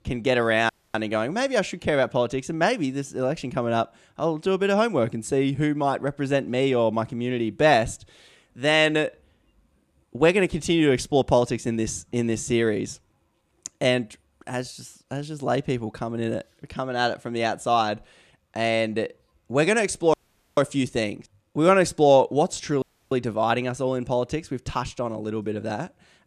can get around and going maybe i should care about politics and maybe this election coming up i'll do a bit of homework and see who might represent me or my community best then we're going to continue to explore politics in this in this series and as just as just lay people coming in it coming at it from the outside and we're going to explore a few things we want to explore what's truly dividing us all in politics we've touched on a little bit of that